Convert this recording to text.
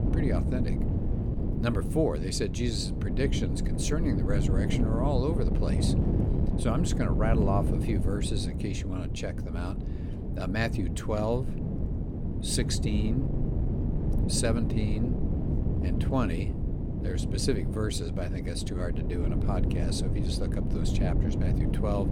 pretty authentic. Number four, they said Jesus' predictions concerning the resurrection are all over the place. So, I'm just going to rattle off a few verses in case you want to check them out. Uh, Matthew 12. 16 17 and 20 there are specific verses but i think that's too hard to do in a podcast so if you just look up those chapters matthew